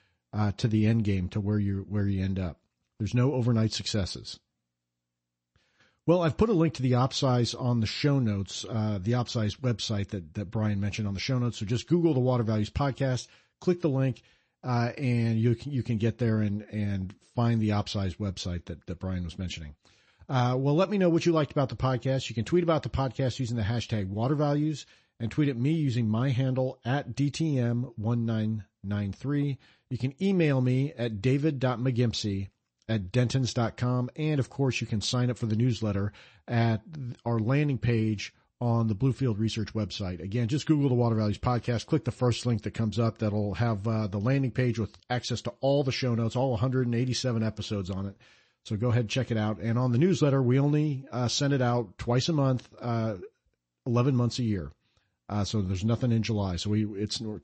Uh, to the end game, to where you where you end up. There's no overnight successes. Well, I've put a link to the Opsize on the show notes, uh, the Opsize website that that Brian mentioned on the show notes. So just Google the Water Values podcast, click the link, uh, and you can, you can get there and and find the Opsize website that that Brian was mentioning. Uh, well, let me know what you liked about the podcast. You can tweet about the podcast using the hashtag watervalues and tweet at me using my handle at DTM19 you can email me at david.mcgimpsey at dentons.com and of course you can sign up for the newsletter at our landing page on the bluefield research website again just google the water Valleys podcast click the first link that comes up that'll have uh, the landing page with access to all the show notes all 187 episodes on it so go ahead and check it out and on the newsletter we only uh, send it out twice a month uh, 11 months a year uh, so there's nothing in July, so we it's